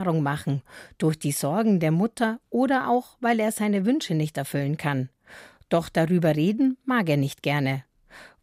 machen, durch die Sorgen der Mutter oder auch, weil er seine Wünsche nicht erfüllen kann. Doch darüber reden mag er nicht gerne.